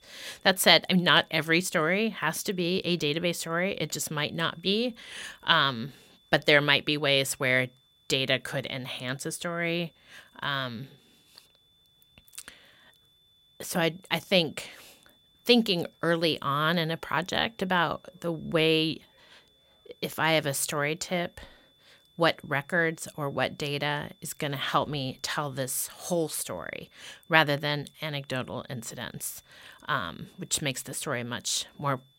That said, I mean, not every story has to be a database story. It just might not be. Um, but there might be ways where data could enhance a story. Um, so I, I think thinking early on in a project about the way, if I have a story tip, what records or what data is going to help me tell this whole story rather than anecdotal incidents, um, which makes the story much more